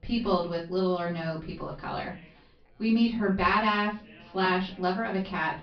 peopled with little or no people of color. We meet her badass slash lover of a cat,